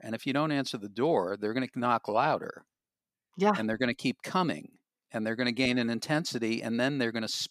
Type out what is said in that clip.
And if you don't answer the door, they're gonna knock louder. Yeah. And they're gonna keep coming. And they're gonna gain an intensity and then they're gonna